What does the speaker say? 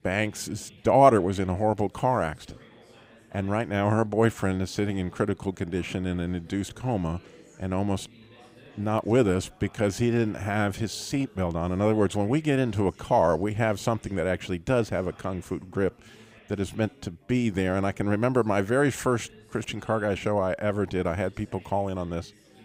Banks' daughter was in a horrible car accident. And right now her boyfriend is sitting in critical condition in an induced coma and almost not with us because he didn't have his seat belt on. In other words, when we get into a car, we have something that actually does have a kung fu grip that is meant to be there. And I can remember my very first Christian Car Guy show I ever did, I had people call in on this.